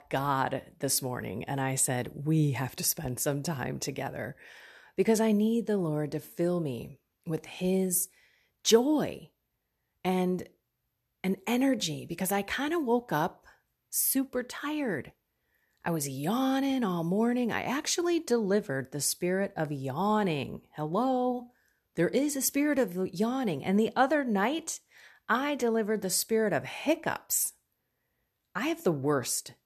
God this morning and I said, We have to spend some time together because I need the Lord to fill me with His joy and an energy because I kind of woke up super tired. I was yawning all morning. I actually delivered the spirit of yawning. Hello. There is a spirit of yawning and the other night I delivered the spirit of hiccups. I have the worst